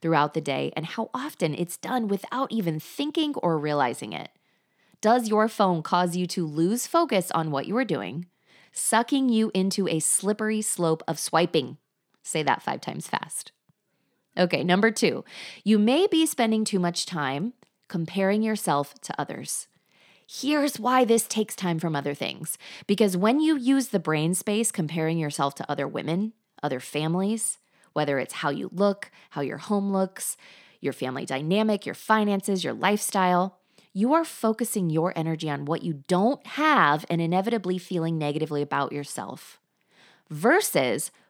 the day, and how often it's done without even thinking or realizing it. Does your phone cause you to lose focus on what you are doing, sucking you into a slippery slope of swiping? Say that five times fast. Okay, number two, you may be spending too much time comparing yourself to others. Here's why this takes time from other things. Because when you use the brain space comparing yourself to other women, other families, whether it's how you look, how your home looks, your family dynamic, your finances, your lifestyle, you are focusing your energy on what you don't have and inevitably feeling negatively about yourself, versus